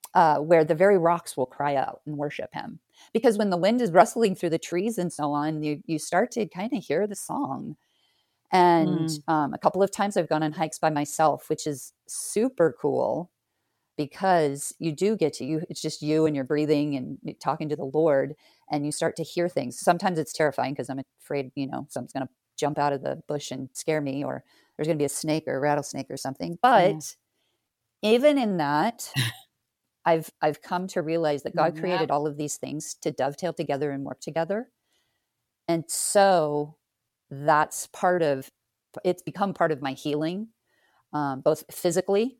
where the very rocks will cry out and worship him because when the wind is rustling through the trees and so on you you start to kind of hear the song and mm. um, a couple of times i've gone on hikes by myself which is super cool because you do get to you it's just you and your breathing and talking to the lord and you start to hear things sometimes it's terrifying cuz i'm afraid you know something's going to jump out of the bush and scare me or there's going to be a snake or a rattlesnake or something but yeah. even in that I've I've come to realize that God yeah. created all of these things to dovetail together and work together and so that's part of it's become part of my healing um, both physically